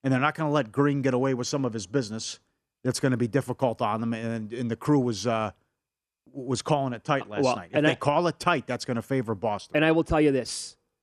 and they're not going to let Green get away with some of his business, that's going to be difficult on them. And, and the crew was uh, was calling it tight last well, night. If and they I, call it tight, that's going to favor Boston. And I will tell you this: